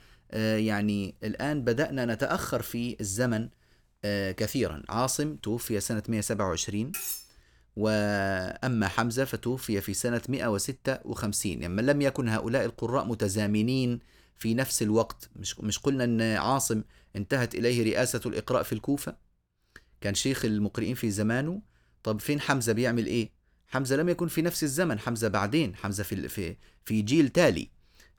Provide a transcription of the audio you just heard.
يعني الآن بدأنا نتأخر في الزمن كثيرا عاصم توفي سنة 127 واما حمزه فتوفي في سنه 156، لما يعني لم يكن هؤلاء القراء متزامنين في نفس الوقت، مش مش قلنا ان عاصم انتهت اليه رئاسه الاقراء في الكوفه. كان شيخ المقرئين في زمانه. طب فين حمزه بيعمل ايه؟ حمزه لم يكن في نفس الزمن، حمزه بعدين، حمزه في في جيل تالي.